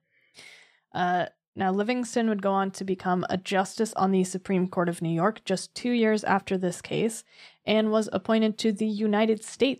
now, Livingston would go on to become a justice on the Supreme Court of New York just two years after this case and was appointed to the United